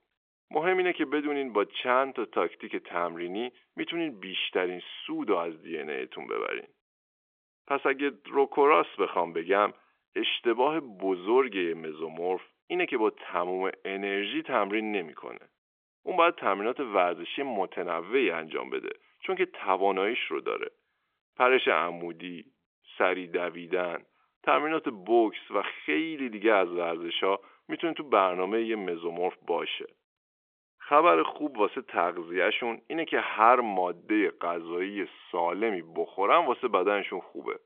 مهم اینه که بدونین با چند تا تاکتیک تمرینی میتونین بیشترین سود از دی ان ببرین پس اگه روکراس بخوام بگم اشتباه بزرگ مزومورف اینه که با تموم انرژی تمرین نمیکنه اون باید تمرینات ورزشی متنوعی انجام بده چون که تواناییش رو داره پرش عمودی سری دویدن تمرینات بوکس و خیلی دیگه از ورزش ها میتونه تو برنامه یه مزومورف باشه. خبر خوب واسه تغذیهشون اینه که هر ماده غذایی سالمی بخورن واسه بدنشون خوبه.